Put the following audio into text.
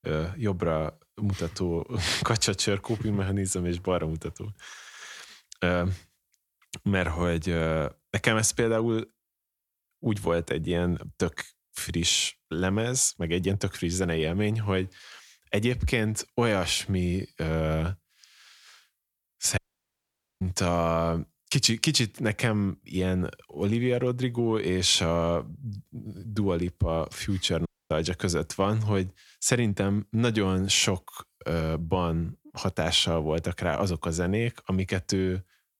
ö, jobbra mutató kacsacsör coping mechanizm és balra mutató mert hogy nekem ez például úgy volt egy ilyen tök friss lemez, meg egy ilyen tök friss zenei élmény, hogy egyébként olyasmi, szerintem, mint a kicsi, kicsit nekem ilyen Olivia Rodrigo és a Dua Lipa Future Nostalgia között van, hogy szerintem nagyon sokban hatással voltak rá azok a zenék, amiket ő,